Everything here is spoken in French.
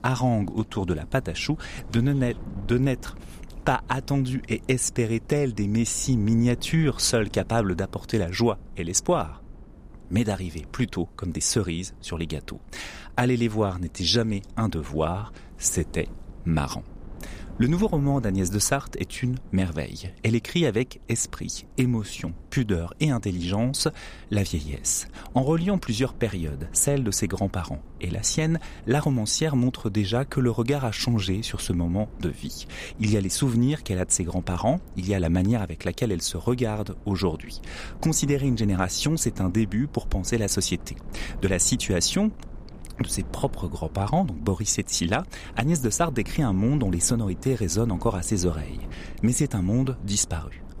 harangues autour de la patachou, à choux, de, ne naître, de nêtre pas attendu et espérer tel des messies miniatures seuls capables d'apporter la joie et l'espoir, mais d'arriver plutôt comme des cerises sur les gâteaux. Aller les voir n'était jamais un devoir, c'était marrant. Le nouveau roman d'Agnès de Sarthe est une merveille. Elle écrit avec esprit, émotion, pudeur et intelligence la vieillesse. En reliant plusieurs périodes, celle de ses grands-parents et la sienne, la romancière montre déjà que le regard a changé sur ce moment de vie. Il y a les souvenirs qu'elle a de ses grands-parents, il y a la manière avec laquelle elle se regarde aujourd'hui. Considérer une génération, c'est un début pour penser la société. De la situation, de ses propres grands-parents, donc Boris et Silla, Agnès de Sartre décrit un monde dont les sonorités résonnent encore à ses oreilles, mais c'est un monde disparu,